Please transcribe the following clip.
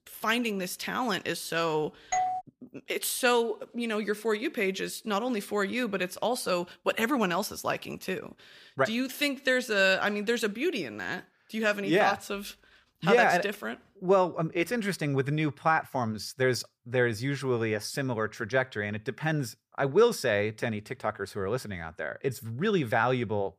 finding this talent is so, it's so, you know, your For You page is not only for you, but it's also what everyone else is liking too. Right. Do you think there's a, I mean, there's a beauty in that? Do you have any yeah. thoughts of? how yeah, that's and, different well um, it's interesting with the new platforms there's there is usually a similar trajectory and it depends i will say to any tiktokers who are listening out there it's really valuable